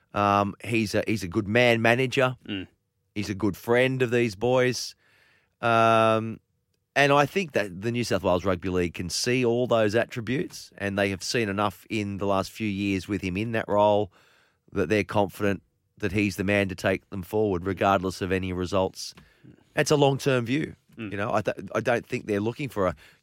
Um, he's a he's a good man manager. Mm. He's a good friend of these boys, um, and I think that the New South Wales rugby league can see all those attributes, and they have seen enough in the last few years with him in that role that they're confident that he's the man to take them forward, regardless of any results. That's a long term view. You know, I, th- I don't think they're looking for a,